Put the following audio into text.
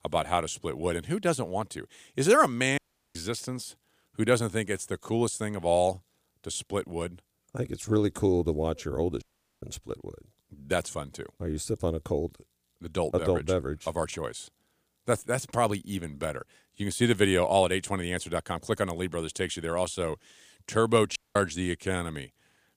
about how to split wood. And who doesn't want to? Is there a man existence who doesn't think it's the coolest thing of all to split wood? I think it's really cool to watch your oldest children split wood. That's fun, too. While you sip on a cold adult, adult, beverage, adult beverage of our choice. That's, that's probably even better. You can see the video all at 820theanswer.com. Click on the lead Brothers takes you there also. Turbocharge the economy.